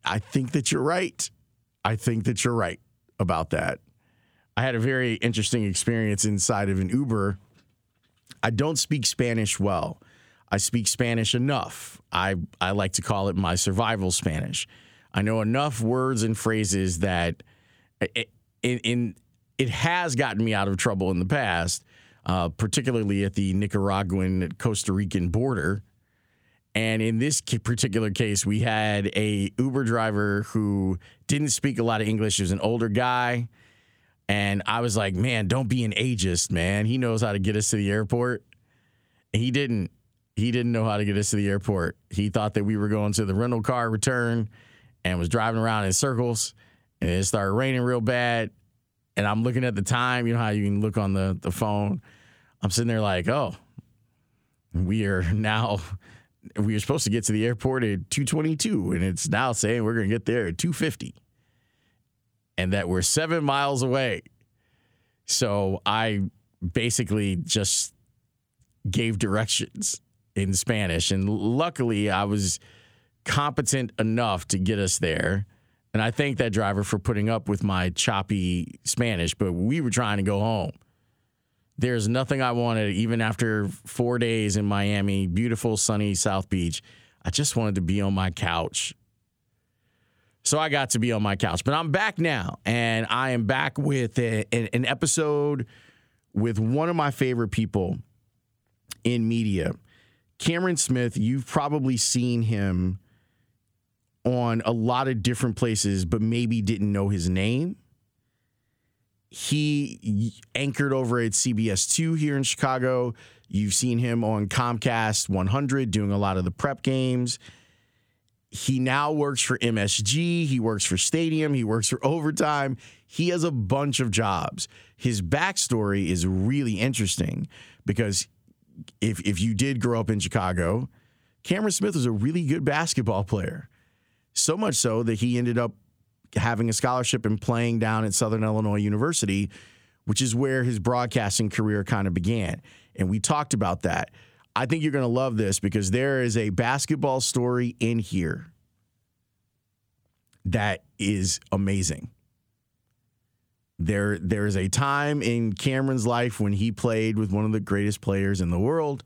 I think that you're right. I think that you're right about that i had a very interesting experience inside of an uber i don't speak spanish well i speak spanish enough i, I like to call it my survival spanish i know enough words and phrases that it, it, in, it has gotten me out of trouble in the past uh, particularly at the nicaraguan costa rican border and in this particular case we had a uber driver who didn't speak a lot of english he was an older guy and I was like, man, don't be an ageist, man. He knows how to get us to the airport. He didn't, he didn't know how to get us to the airport. He thought that we were going to the rental car return and was driving around in circles and it started raining real bad. And I'm looking at the time. You know how you can look on the the phone. I'm sitting there like, oh we are now we were supposed to get to the airport at 222 and it's now saying we're gonna get there at 250. And that we're seven miles away. So I basically just gave directions in Spanish. And luckily, I was competent enough to get us there. And I thank that driver for putting up with my choppy Spanish, but we were trying to go home. There's nothing I wanted, even after four days in Miami, beautiful, sunny South Beach. I just wanted to be on my couch. So I got to be on my couch, but I'm back now and I am back with a, an episode with one of my favorite people in media, Cameron Smith. You've probably seen him on a lot of different places, but maybe didn't know his name. He anchored over at CBS 2 here in Chicago. You've seen him on Comcast 100 doing a lot of the prep games. He now works for MSG. He works for stadium. He works for overtime. He has a bunch of jobs. His backstory is really interesting because if if you did grow up in Chicago, Cameron Smith was a really good basketball player, so much so that he ended up having a scholarship and playing down at Southern Illinois University, which is where his broadcasting career kind of began. And we talked about that. I think you're going to love this because there is a basketball story in here that is amazing. There, there is a time in Cameron's life when he played with one of the greatest players in the world